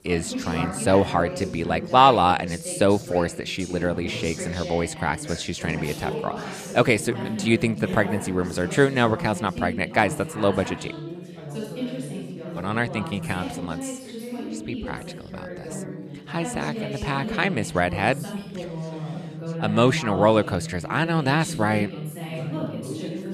is trying so hard to be like Lala. And it's so forced that she literally shakes and her voice cracks when she's trying to be a tough girl. Okay, so do you think the pregnancy rumors are true? No, Raquel's not pregnant. Guys, that's a low budget tea. Put on our thinking caps and let's just be practical about this. Hi, Zach and the pack. Hi, Miss Redhead. Emotional roller coasters. I know that's right.